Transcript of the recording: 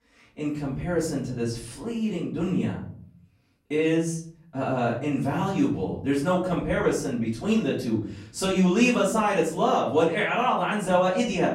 in comparison to this fleeting dunya is uh, invaluable. There's no comparison between the two. So you leave aside its love. زوائدها,